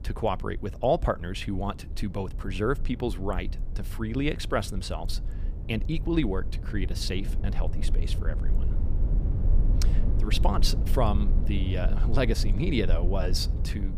to cooperate with all partners who want to both preserve people's right to freely express themselves and equally work to create a safe and healthy space for everyone. The response from the uh, legacy media, though, was to